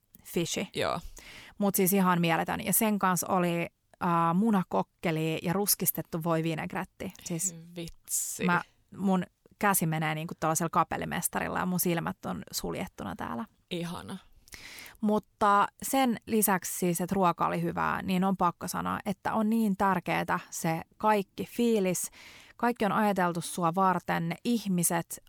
fishy. Joo. Mut siis ihan mieletön. Ja sen kanssa oli uh, munakokkeli ja ruskistettu voi Siis Vitsi. Mä, mun käsi menee niinku tällaisella kapellimestarilla ja mun silmät on suljettuna täällä. Ihana. Mutta sen lisäksi siis, että ruoka oli hyvää, niin on pakko sanoa, että on niin tärkeää se kaikki fiilis, kaikki on ajateltu sua varten ne ihmiset